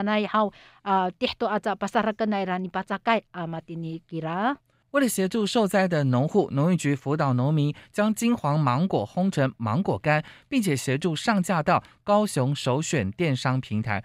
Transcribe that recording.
了协助受灾的农户，农业局辅导农民将金黄芒果烘成芒果干，并且协助上架到高雄首选电商平台